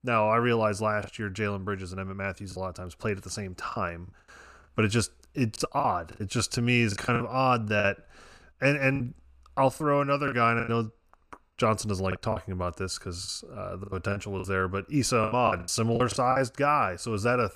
Now I realize last year Jalen Bridges and Emmett Matthews a lot of times played at the same time, but it just it's odd. It just to me is kind of odd that, and and I'll throw another guy. And I know Johnson doesn't like talking about this because uh, the potential was there. But Issa Ahmad, similar sized guy. So is that a